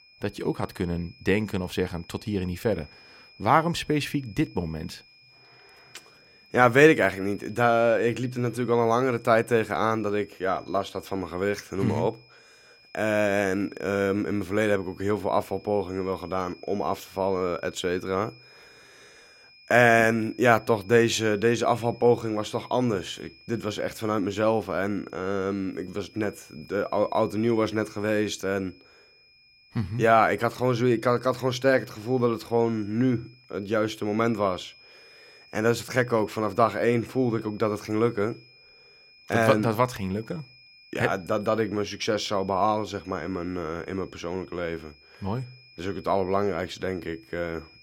dat je ook had kunnen denken of zeggen, tot hier en niet verder. Waarom specifiek dit moment... Ja, weet ik eigenlijk niet. Da, ik liep er natuurlijk al een langere tijd tegen aan dat ik ja, last had van mijn gewicht, noem maar op. En um, in mijn verleden heb ik ook heel veel afvalpogingen wel gedaan om af te vallen, et cetera. En ja, toch, deze, deze afvalpoging was toch anders. Ik, dit was echt vanuit mezelf en um, ik was net de auto ou, nieuw was net geweest. En, mm-hmm. Ja, ik had, gewoon, ik, had, ik had gewoon sterk het gevoel dat het gewoon nu het juiste moment was. En dat is het gek ook, vanaf dag één voelde ik ook dat het ging lukken. Dat en wat, dat wat ging lukken? Ja, dat, dat ik mijn succes zou behalen, zeg maar in mijn, uh, in mijn persoonlijke leven. Mooi. Dat is ook het allerbelangrijkste, denk ik,